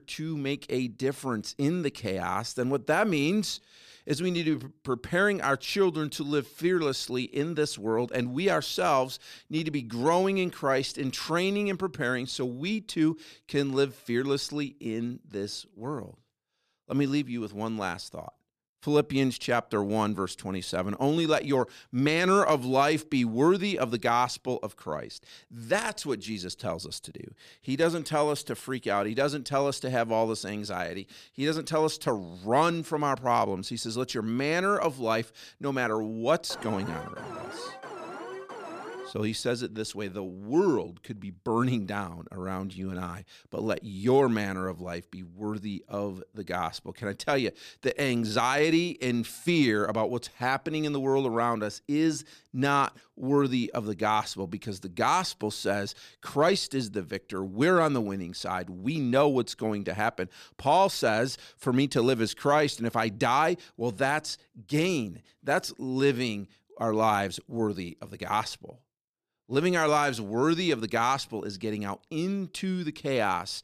to make a difference in the chaos. And what that means is we need to be preparing our children to live fearlessly in this world. And we ourselves need to be growing in Christ and training and preparing so we too can live fearlessly in this world. Let me leave you with one last thought. Philippians chapter 1, verse 27. Only let your manner of life be worthy of the gospel of Christ. That's what Jesus tells us to do. He doesn't tell us to freak out. He doesn't tell us to have all this anxiety. He doesn't tell us to run from our problems. He says, Let your manner of life, no matter what's going on around us, so he says it this way the world could be burning down around you and I, but let your manner of life be worthy of the gospel. Can I tell you, the anxiety and fear about what's happening in the world around us is not worthy of the gospel because the gospel says Christ is the victor. We're on the winning side. We know what's going to happen. Paul says, For me to live as Christ, and if I die, well, that's gain, that's living our lives worthy of the gospel. Living our lives worthy of the gospel is getting out into the chaos